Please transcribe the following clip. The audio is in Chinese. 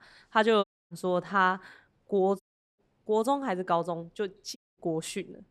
，她就有讲说她国中、国中还是高中就进国训